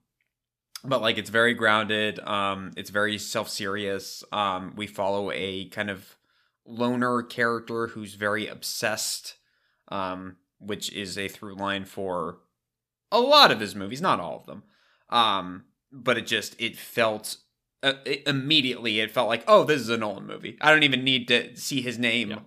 but like it's very grounded um it's very self serious um we follow a kind of loner character who's very obsessed um which is a through line for a lot of his movies not all of them um but it just it felt uh, it immediately it felt like oh this is a Nolan movie I don't even need to see his name